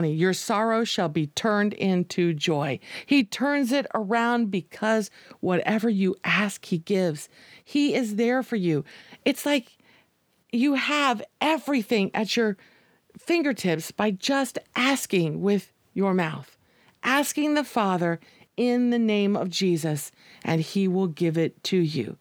Your sorrow shall be turned into joy. He turns it around because whatever you ask, He gives. He is there for you. It's like you have everything at your fingertips by just asking with your mouth, asking the Father in the name of Jesus, and He will give it to you.